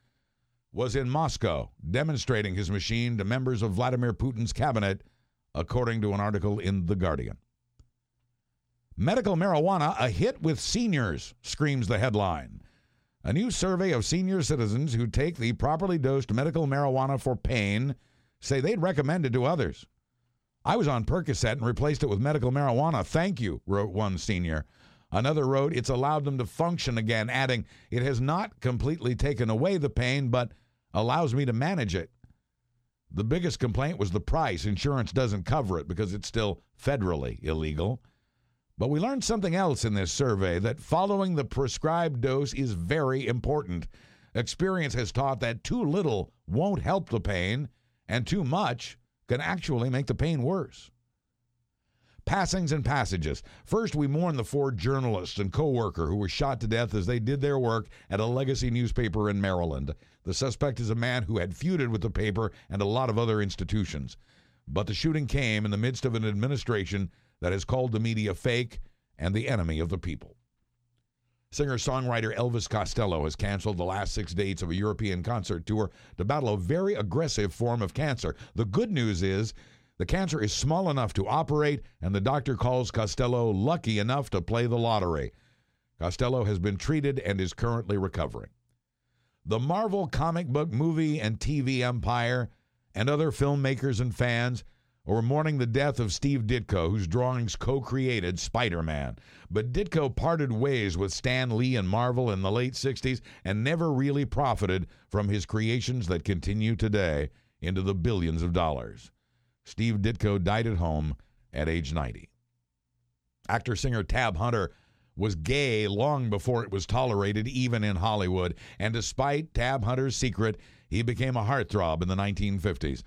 Was in Moscow demonstrating his machine to members of Vladimir Putin's cabinet, according to an article in The Guardian. Medical marijuana, a hit with seniors, screams the headline. A new survey of senior citizens who take the properly dosed medical marijuana for pain say they'd recommend it to others. I was on Percocet and replaced it with medical marijuana. Thank you, wrote one senior. Another wrote, It's allowed them to function again, adding, It has not completely taken away the pain, but allows me to manage it. The biggest complaint was the price. Insurance doesn't cover it because it's still federally illegal. But we learned something else in this survey that following the prescribed dose is very important. Experience has taught that too little won't help the pain and too much can actually make the pain worse. Passings and passages. First, we mourn the four journalists and co worker who were shot to death as they did their work at a legacy newspaper in Maryland. The suspect is a man who had feuded with the paper and a lot of other institutions. But the shooting came in the midst of an administration that has called the media fake and the enemy of the people. Singer songwriter Elvis Costello has canceled the last six dates of a European concert tour to battle a very aggressive form of cancer. The good news is. The cancer is small enough to operate, and the doctor calls Costello lucky enough to play the lottery. Costello has been treated and is currently recovering. The Marvel comic book movie and TV empire and other filmmakers and fans were mourning the death of Steve Ditko, whose drawings co created Spider Man. But Ditko parted ways with Stan Lee and Marvel in the late 60s and never really profited from his creations that continue today into the billions of dollars. Steve Ditko died at home at age 90. Actor singer Tab Hunter was gay long before it was tolerated, even in Hollywood, and despite Tab Hunter's secret, he became a heartthrob in the 1950s.